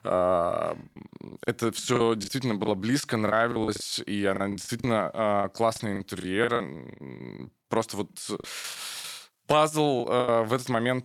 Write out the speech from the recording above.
это все действительно было близко, нравилось, и она действительно э, классная интерьера, просто вот... Пазл э, в этот